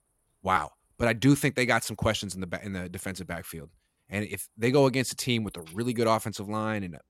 wow. But I do think they got some questions in the ba- in the defensive backfield, and if they go against a team with a really good offensive line and